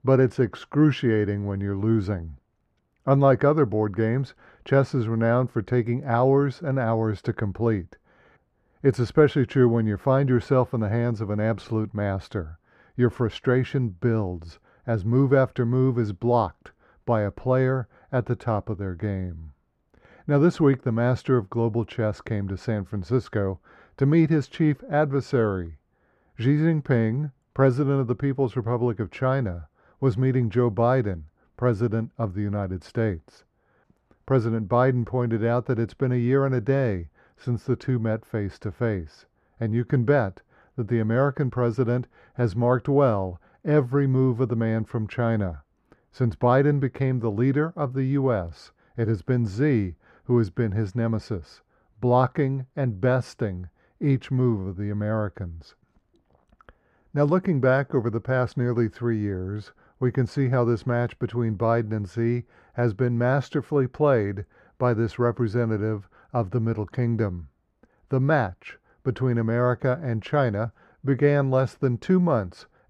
but it's excruciating when you're losing. Unlike other board games, chess is renowned for taking hours and hours to complete. It's especially true when you find yourself in the hands of an absolute master. Your frustration builds as move after move is blocked by a player at the top of their game. Now, this week, the master of global chess came to San Francisco to meet his chief adversary. Xi Jinping, President of the People's Republic of China, was meeting Joe Biden, President of the United States. President Biden pointed out that it's been a year and a day since the two met face to face, and you can bet that the American president has marked well every move of the man from China. Since Biden became the leader of the U.S., it has been Xi who has been his nemesis, blocking and besting each move of the Americans. Now, looking back over the past nearly three years, we can see how this match between Biden and Xi has been masterfully played by this representative of the Middle Kingdom. The match between America and China began less than two months